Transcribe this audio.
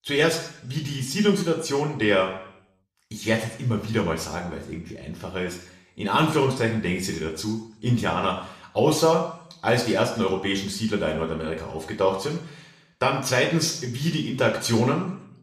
zuerst, wie die Siedlungssituation der, ich werde es jetzt immer wieder mal sagen, weil es irgendwie einfacher ist, in Anführungszeichen, denken Sie dir dazu, Indianer, außer, als die ersten europäischen Siedler da in Nordamerika aufgetaucht sind. Dann zweitens, wie die Interaktionen